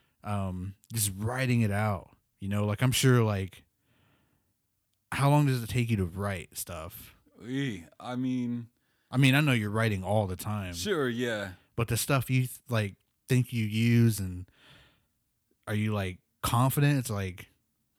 um, just writing it out. You know, like I'm sure, like. How long does it take you to write stuff? I mean, I mean, I know you're writing all the time. Sure, yeah. But the stuff you th- like, think you use, and are you like confident? It's like,